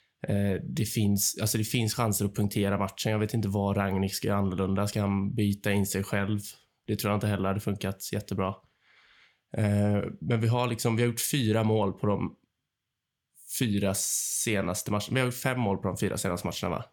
Det finns, alltså det finns chanser att punktera matchen. Jag vet inte var Ragnik ska göra annorlunda. Ska han byta in sig själv? Det tror jag inte heller har funkat jättebra. Men vi har, liksom, vi har gjort fyra mål på de fyra senaste matcherna. Vi har gjort fem mål på de fyra senaste matcherna,